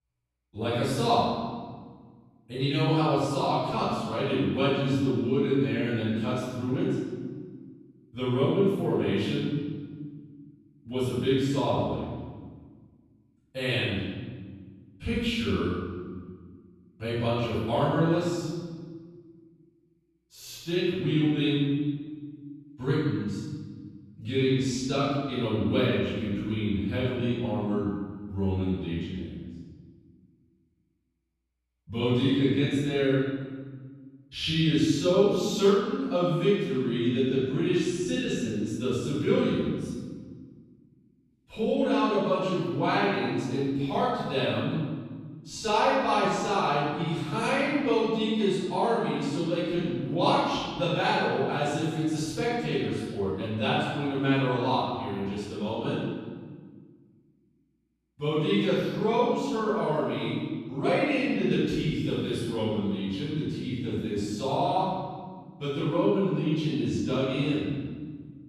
like a saw and you know how a saw cuts right it wedges the wood in there and then cuts through it the Roman formation was a big saw blade, and picture a bunch of armorless, stick-wielding Britons getting stuck in a wedge between heavily armored Roman legionaries. Bodica gets there. She is so certain of victory that the British citizens, the civilians, pulled out a bunch of wagons and parked them side by side behind Boudica's army so they could watch the battle as if it's a spectator sport. And that's going to matter a lot here in just a moment. Boudica throws her army. Right into the teeth of this Roman legion, the teeth of this saw, but the Roman legion is dug in.